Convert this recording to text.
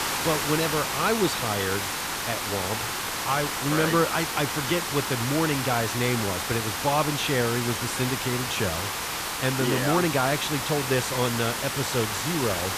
But whenever I was hired at womp, I remember right. i I forget what the morning guy's name was, but it was Bob and Sherry was the syndicated show. And then yeah. the morning guy actually told this on uh, episode zero